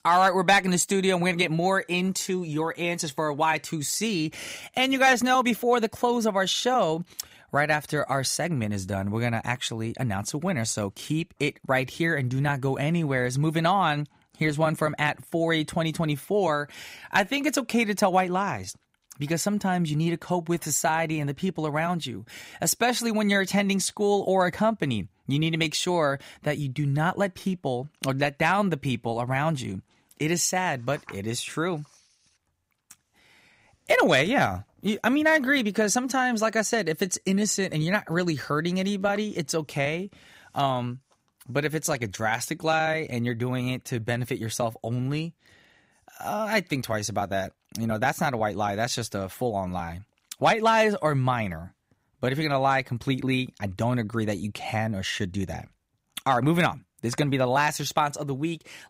all right we're back in the studio and we're gonna get more into your answers for a y2c and you guys know before the close of our show right after our segment is done we're gonna actually announce a winner so keep it right here and do not go anywhere it's moving on here's one from at 4a 2024 i think it's okay to tell white lies because sometimes you need to cope with society and the people around you especially when you're attending school or a company you need to make sure that you do not let people or let down the people around you it is sad but it is true in a way yeah i mean i agree because sometimes like i said if it's innocent and you're not really hurting anybody it's okay um but if it's like a drastic lie and you're doing it to benefit yourself only, uh, I would think twice about that. You know, that's not a white lie. That's just a full on lie. White lies are minor. But if you're going to lie completely, I don't agree that you can or should do that. All right, moving on. This is going to be the last response of the week.